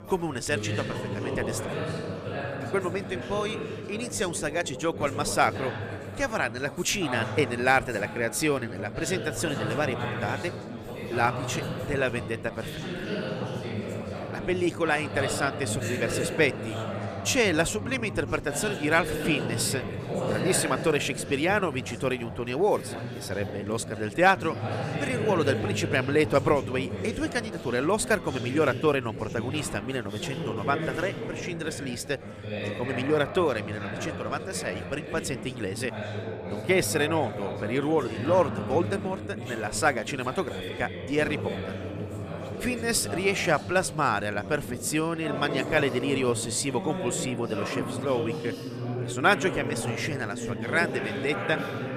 come un esercito perfettamente addestrato. Da quel momento in poi inizia un sagace gioco al massacro che avrà nella cucina e nell'arte della creazione nella presentazione delle varie portate l'apice della vendetta perfetta. La pellicola è interessante sotto diversi aspetti. C'è la sublime interpretazione di Ralph Finness, grandissimo attore shakespeariano vincitore di un Tony Awards, che sarebbe l'Oscar del teatro, per il ruolo del principe Amleto a Broadway e due candidature all'Oscar come miglior attore non protagonista nel 1993 per Schindler's List e come miglior attore nel 1996 per Il paziente inglese, nonché essere noto per il ruolo di Lord Voldemort nella saga cinematografica di Harry Potter. Finness riesce a plasmare alla perfezione il maniacale delirio ossessivo-compulsivo dello chef Slowick, personaggio che ha messo in scena la sua grande vendetta